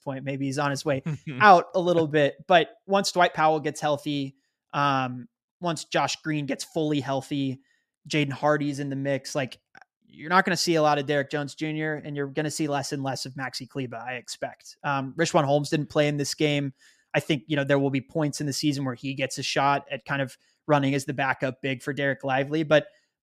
point. Maybe he's on his way out a little bit. But once Dwight Powell gets healthy, um, once Josh Green gets fully healthy, Jaden Hardy's in the mix, like you're not going to see a lot of Derek Jones Jr., and you're gonna see less and less of Maxi Kleba, I expect. Um, Richwan Holmes didn't play in this game. I think you know, there will be points in the season where he gets a shot at kind of running as the backup big for Derek Lively, but